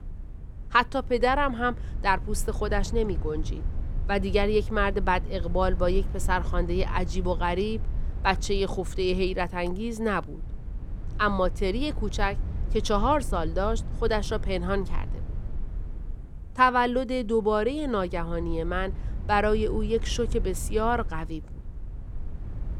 حتی پدرم هم در پوست خودش نمی گنجید و دیگر یک مرد بد اقبال با یک پسر خانده عجیب و غریب بچه خفته حیرت انگیز نبود. اما تری کوچک که چهار سال داشت خودش را پنهان کرده بود. تولد دوباره ناگهانی من برای او یک شوک بسیار قوی بود.